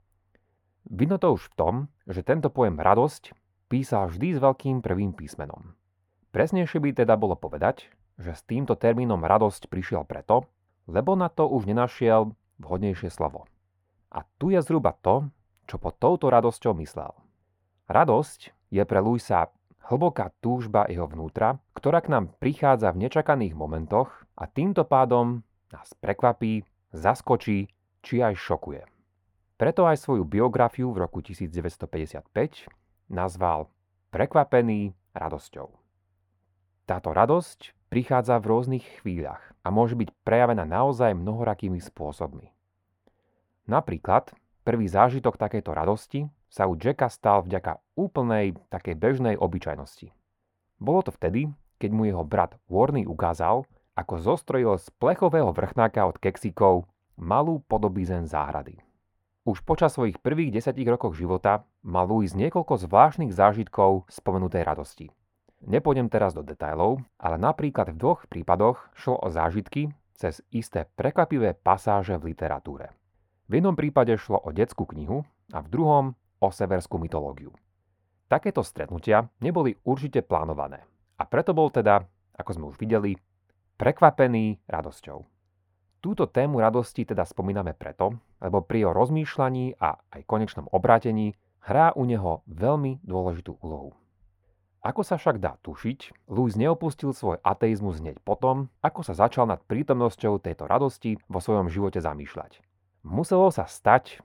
Vidno to už v tom, že tento pojem radosť písal vždy s veľkým prvým písmenom. Presnejšie by teda bolo povedať, že s týmto termínom radosť prišiel preto, lebo na to už nenašiel vhodnejšie slovo. A tu je zhruba to, čo pod touto radosťou myslel. Radosť je pre Lujsa hlboká túžba jeho vnútra, ktorá k nám prichádza v nečakaných momentoch a týmto pádom nás prekvapí, zaskočí či aj šokuje. Preto aj svoju biografiu v roku 1955 nazval Prekvapený radosťou. Táto radosť prichádza v rôznych chvíľach a môže byť prejavená naozaj mnohorakými spôsobmi. Napríklad, prvý zážitok takejto radosti sa u Jacka stal vďaka úplnej takej bežnej obyčajnosti. Bolo to vtedy, keď mu jeho brat Warny ukázal, ako zostrojil z plechového vrchnáka od keksíkov malú podobízen záhrady. Už počas svojich prvých desiatich rokov života mal Louis niekoľko zvláštnych zážitkov spomenutej radosti. Nepôjdem teraz do detailov, ale napríklad v dvoch prípadoch šlo o zážitky cez isté prekvapivé pasáže v literatúre. V jednom prípade šlo o detskú knihu a v druhom o severskú mytológiu. Takéto stretnutia neboli určite plánované a preto bol teda, ako sme už videli, prekvapený radosťou. Túto tému radosti teda spomíname preto, lebo pri jeho rozmýšľaní a aj konečnom obrátení hrá u neho veľmi dôležitú úlohu. Ako sa však dá tušiť, Louis neopustil svoj ateizmus hneď potom, ako sa začal nad prítomnosťou tejto radosti vo svojom živote zamýšľať muselo sa stať